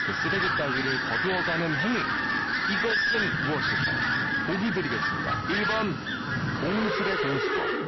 그 쓰레기 따위를 거두어 가는 행위 이것은 무엇일까요 보기 드리겠습니다 (1번) 공수의 공수거